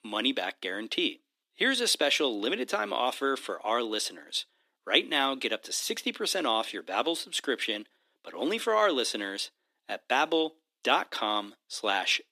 money-back guarantee. Here's a special limited-time offer for our listeners. Right now, get up to 60% off your Babel subscription, but only for our listeners, at babbel.com slash